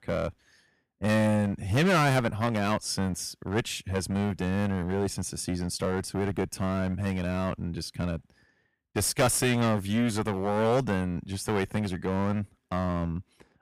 And him and I haven't hung out since Rich has moved in or really since the season started. So we had a good time hanging out and just kind of discussing our views of the world and just the way things are going. Um,